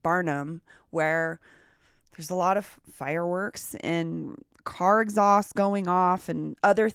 Barnum, where. There's a lot of fireworks and car exhaust going off, and other